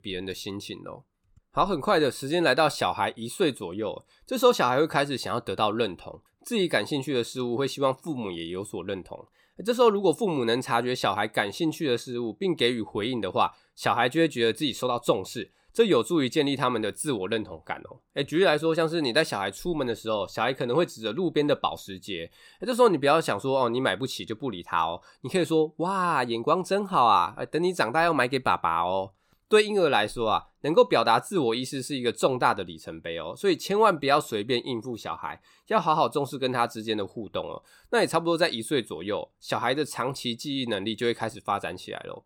别人的心情哦。好，很快的时间来到小孩一岁左右，这时候小孩会开始想要得到认同，自己感兴趣的事物会希望父母也有所认同。这时候如果父母能察觉小孩感兴趣的事物并给予回应的话，小孩就会觉得自己受到重视，这有助于建立他们的自我认同感哦。诶举例来说，像是你带小孩出门的时候，小孩可能会指着路边的保时捷，哎，这时候你不要想说哦，你买不起就不理他哦，你可以说哇，眼光真好啊，等你长大要买给爸爸哦。对婴儿来说啊，能够表达自我意识是一个重大的里程碑哦，所以千万不要随便应付小孩，要好好重视跟他之间的互动哦。那也差不多在一岁左右，小孩的长期记忆能力就会开始发展起来了